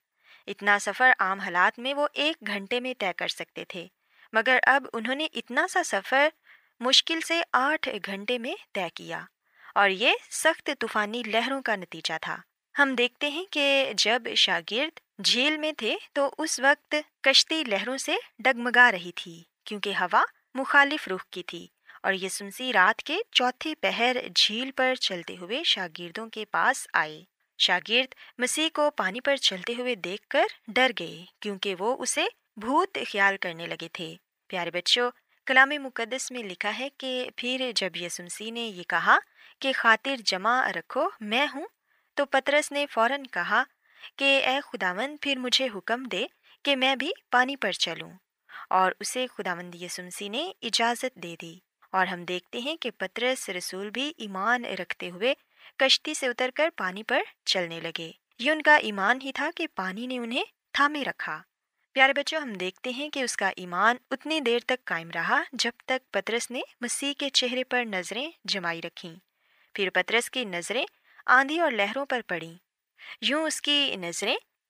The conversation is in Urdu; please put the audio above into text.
اتنا سفر عام حالات میں وہ ایک گھنٹے میں طے کر سکتے تھے مگر اب انہوں نے اتنا سا سفر مشکل سے آٹھ گھنٹے میں طے کیا اور یہ سخت طوفانی لہروں کا نتیجہ تھا ہم دیکھتے ہیں کہ جب شاگرد جھیل میں تھے تو اس وقت کشتی لہروں سے ڈگمگا رہی تھی کیونکہ ہوا مخالف رخ کی تھی اور یہ سنسی رات کے چوتھی پہر جھیل پر چلتے ہوئے شاگردوں کے پاس آئے شاگرد مسیح کو پانی پر چلتے ہوئے دیکھ کر ڈر گئے کیونکہ وہ اسے بھوت خیال کرنے لگے تھے پیارے بچوں کلام مقدس میں لکھا ہے کہ پھر جب یسمسی نے یہ کہا کہ خاطر جمع رکھو میں ہوں تو پترس نے فوراً کہا کہ اے خداوند پھر مجھے حکم دے کہ میں بھی پانی پر چلوں اور اسے خداوند مند یسمسی نے اجازت دے دی اور ہم دیکھتے ہیں کہ پترس رسول بھی ایمان رکھتے ہوئے کشتی سے اتر کر پانی پر چلنے لگے یہ ان کا ایمان ہی تھا کہ پانی نے انہیں تھامے رکھا پیارے بچوں ہم دیکھتے ہیں کہ اس کا ایمان اتنی دیر تک قائم رہا جب تک پترس نے مسیح کے چہرے پر نظریں جمائی رکھیں پھر پترس کی نظریں آندھی اور لہروں پر پڑیں یوں اس کی نظریں